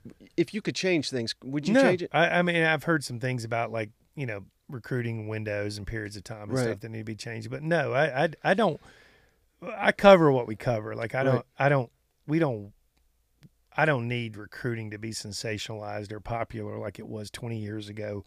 if you could change things would you no. change it I, I mean i've heard some things about like you know recruiting windows and periods of time and right. stuff that need to be changed but no I, I i don't i cover what we cover like i don't right. i don't we don't i don't need recruiting to be sensationalized or popular like it was 20 years ago